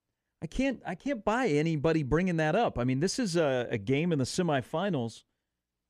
I can't. I can't buy anybody bringing that up. I mean, this is a, a game in the semifinals.